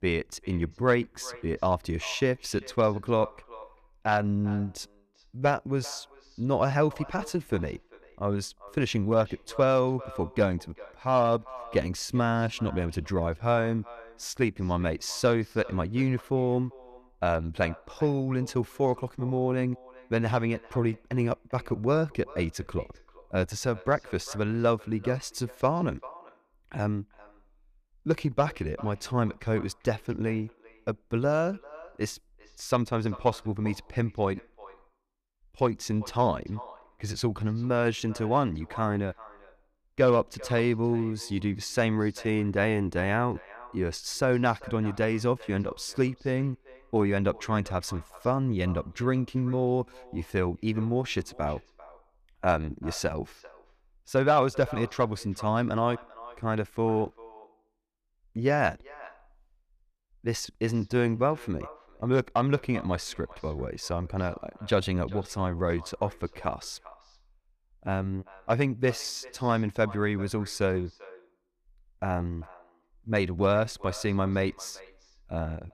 be it in your breaks, be it after your shifts at 12 o'clock. And that was not a healthy pattern for me i was finishing work at 12 before going to the pub getting smashed not being able to drive home sleeping my mate's sofa in my uniform um, playing pool until 4 o'clock in the morning then having it probably ending up back at work at 8 o'clock uh, to serve breakfast to the lovely guests of farnham um, looking back at it my time at cote was definitely a blur it's sometimes impossible for me to pinpoint Points in time, because it's all kind of merged into one. You kind of go up to tables, you do the same routine day in, day out, you're so knackered on your days off, you end up sleeping, or you end up trying to have some fun, you end up drinking more, you feel even more shit about um yourself. So that was definitely a troublesome time, and I kind of thought, yeah, this isn't doing well for me. I'm look, I'm looking at my script, by the way, so I'm kind of like judging at what I wrote off the cusp. Um, I think this time in February was also um, made worse by seeing my mates